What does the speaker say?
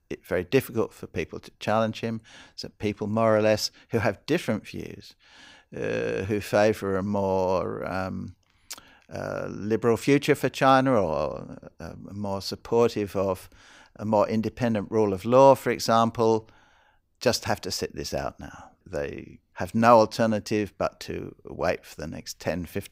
it very difficult for people to challenge him. So, people more or less who have different views, uh, who favor a more um, uh, liberal future for China, or more supportive of a more independent rule of law, for example, just have to sit this out now. They have no alternative but to wait for the next 10,